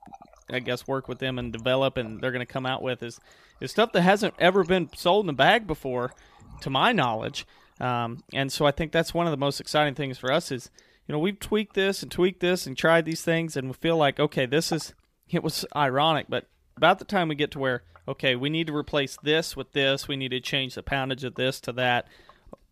um I guess work with them and develop and they're gonna come out with is is stuff that hasn't ever been sold in a bag before, to my knowledge. Um and so I think that's one of the most exciting things for us is, you know, we've tweaked this and tweaked this and tried these things and we feel like, okay, this is it was ironic, but about the time we get to where Okay, we need to replace this with this. We need to change the poundage of this to that.